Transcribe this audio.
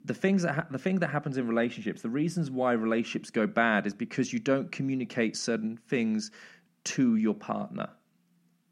the things that ha- the thing that happens in relationships, the reasons why relationships go bad is because you don't communicate certain things to your partner,